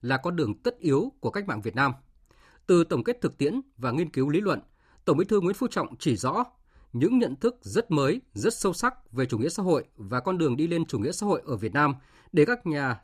là con đường tất yếu của cách mạng Việt Nam. Từ tổng kết thực tiễn và nghiên cứu lý luận, Tổng Bí thư Nguyễn Phú Trọng chỉ rõ những nhận thức rất mới, rất sâu sắc về chủ nghĩa xã hội và con đường đi lên chủ nghĩa xã hội ở Việt Nam để các nhà